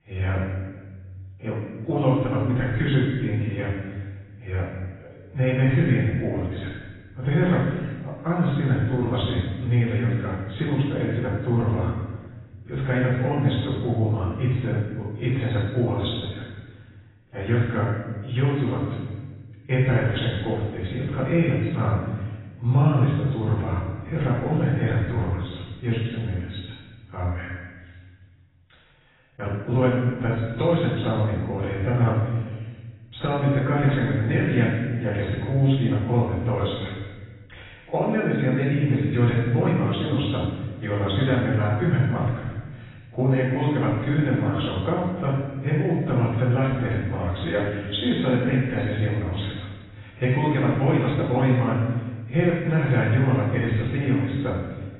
ja, ja unohtavat mitä kysyttiinkin, ja, ja ne ei mene hyvin ne kuulemiset. Mutta Herra, Anna sinä turvasi niille, jotka sinusta etsivät turvaa, jotka eivät onnistu puhumaan itse, itsensä puolesta ja, ja jotka joutuvat epäilyksen kohteeksi, jotka eivät saa maallista turvaa. Herra, ole heidän turvansa, Jeesuksen nimessä. Aamen. Luen tämän toisen psalmin kohdan. ja tämä on psalmista 84 ja kestä 6-13. Onnellisia ne ihmiset, joiden voima on sinussa, joilla on sydämellään pyhät matkat. Kun he kulkevat kyynelaakson kautta, he muuttavat sen lähteiden maaksi ja syyssä ne peittää sen siunauksilla. He kulkevat voimasta voimaan, heidät nähdään Jumalan edessä sijonissa.